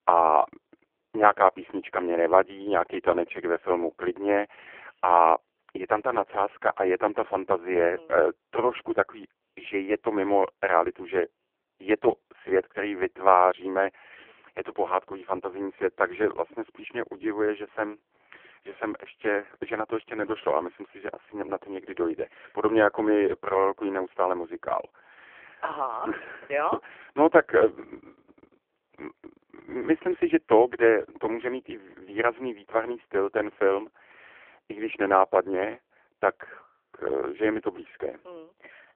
A nějaká písnička mě nevadí, nějaký taneček ve filmu klidně a je tam ta nadsázka a je tam ta fantazie trošku takový, že je to mimo realitu, že je to svět, který vytváříme, je to pohádkový, fantazijní svět, takže vlastně spíš mě udivuje, že jsem že jsem ještě, že na to ještě nedošlo a myslím si, že asi na to někdy dojde. Podobně jako mi prorokují neustále muzikál. Aha, jo. No tak myslím si, že to, kde to může mít i výrazný výtvarný styl, ten film, i když nenápadně, tak že je mi to blízké. Hmm.